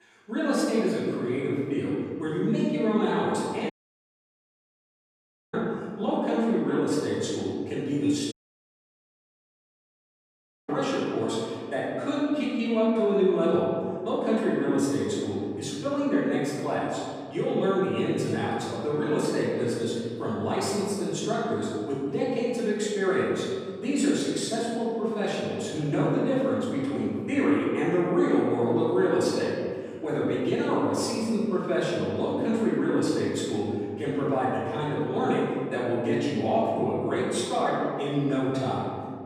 Real estate is a creative field where you make your own hours and earn. Lowcountry Real Estate School can be the start refresher course that could kick you up to a new level. Low Country Real Estate School is filling their next class. You'll learn the ins and outs of the real estate business from licensed instructors with decades of experience. These are successful professionals who know the difference between theory and the real world of real estate. Whether beginner or a seasoned professional, Low Country Real Estate School can provide the kind of learning that will get you off to a great start in no time.